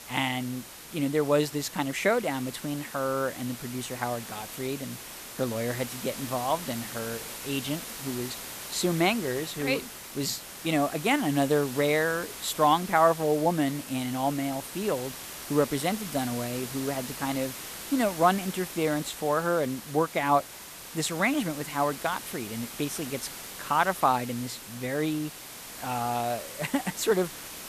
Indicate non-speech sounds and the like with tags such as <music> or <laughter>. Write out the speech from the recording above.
And, you know, there was this kind of showdown between her and the producer Howard Gottfried, and her lawyer had to get involved, and her agent, who was... Sue Mangers, who Great. was, you know, again, another rare, strong, powerful woman in an all male field who represented Dunaway, who had to kind of, you know, run interference for her and work out this arrangement with Howard Gottfried. And it basically gets codified in this very uh, <laughs> sort of